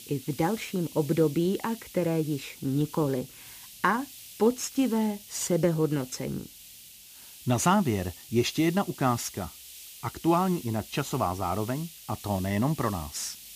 i v dalším období a které již nikoli. A poctivé sebehodnocení. Na závěr ještě jedna ukázka. Aktuální i časová zároveň, a to nejenom pro nás.